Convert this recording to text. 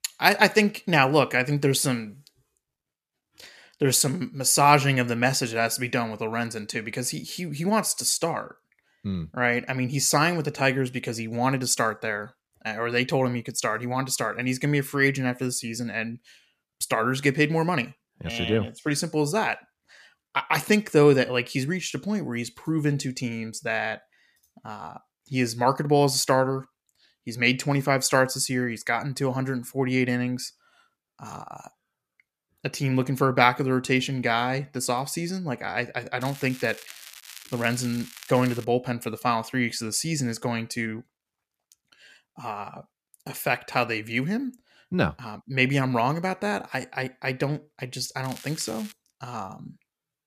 I, I think now. Look, I think there's some there's some massaging of the message that has to be done with Lorenzen, too, because he he he wants to start, hmm. right? I mean, he signed with the Tigers because he wanted to start there, or they told him he could start. He wanted to start, and he's going to be a free agent after the season, and starters get paid more money yes and you do it's pretty simple as that i think though that like he's reached a point where he's proven to teams that uh, he is marketable as a starter he's made 25 starts this year he's gotten to 148 innings uh, a team looking for a back of the rotation guy this offseason like I, I don't think that lorenzen going to the bullpen for the final three weeks of the season is going to uh, affect how they view him no. Uh, maybe I'm wrong about that. I, I I don't I just I don't think so. Um